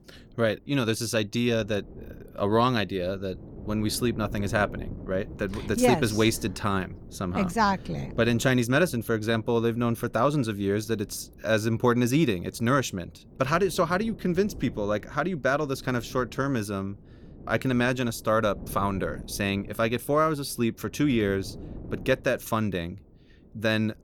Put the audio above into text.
Right. You know, there's this idea that, uh, a wrong idea, that. When we sleep, nothing is happening, right? That that yes. sleep is wasted time somehow. Exactly. But in Chinese medicine, for example, they've known for thousands of years that it's as important as eating. It's nourishment. But how do so? How do you convince people? Like, how do you battle this kind of short termism? I can imagine a startup founder saying, "If I get four hours of sleep for two years, but get that funding, then